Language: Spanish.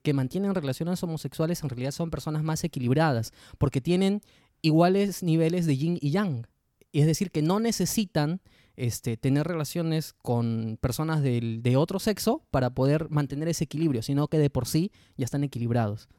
que mantienen relaciones homosexuales en realidad son personas más equilibradas, porque tienen iguales niveles de yin y yang, es decir, que no necesitan... Este, tener relaciones con personas del, de otro sexo para poder mantener ese equilibrio, sino que de por sí ya están equilibrados.